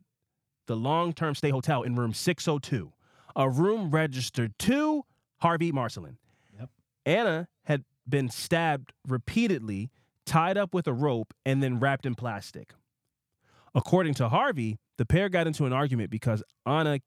the long term stay hotel in room 602, a room registered to Harvey Marcelin. Yep. Anna had been stabbed repeatedly. Tied up with a rope and then wrapped in plastic, according to Harvey, the pair got into an argument because Anna